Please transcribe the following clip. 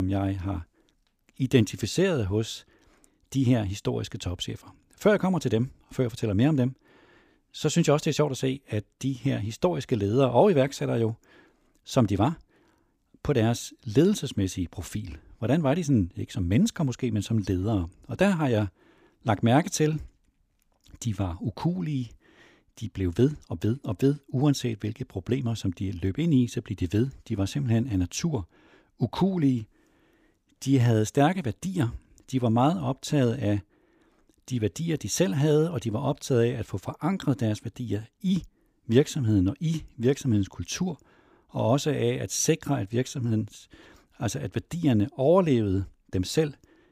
jeg har identificerede hos de her historiske topchefer. Før jeg kommer til dem, og før jeg fortæller mere om dem, så synes jeg også, det er sjovt at se, at de her historiske ledere og iværksættere jo, som de var, på deres ledelsesmæssige profil. Hvordan var de sådan, ikke som mennesker måske, men som ledere? Og der har jeg lagt mærke til, at de var ukulige. De blev ved og ved og ved, uanset hvilke problemer, som de løb ind i, så blev de ved. De var simpelthen af natur ukulige de havde stærke værdier. De var meget optaget af de værdier, de selv havde, og de var optaget af at få forankret deres værdier i virksomheden og i virksomhedens kultur, og også af at sikre, at, virksomhedens, altså at værdierne overlevede dem selv